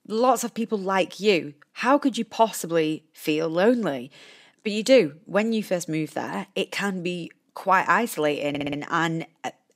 lots of people like you. How could you possibly feel lonely? But you do when you first move there it can be. Quite isolating and